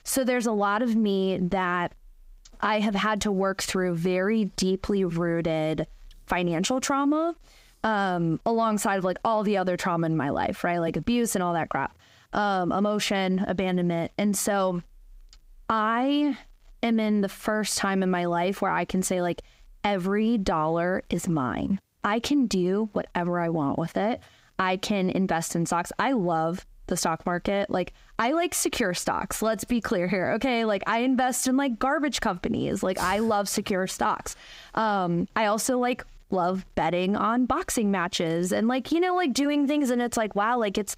So there's a lot of me that I have had to work through very deeply rooted financial trauma, um, alongside of like all the other trauma in my life, right? Like abuse and all that crap, um, emotion, abandonment, and so I. Am in the first time in my life where I can say like every dollar is mine. I can do whatever I want with it. I can invest in stocks. I love the stock market. Like I like secure stocks. Let's be clear here. Okay. Like I invest in like garbage companies. Like I love secure stocks. Um. I also like love betting on boxing matches and like you know like doing things and it's like wow like it's